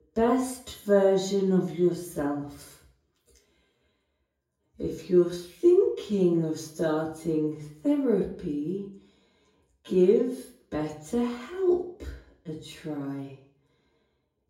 best version of yourself. If you're thinking of starting therapy, give BetterHelp a try.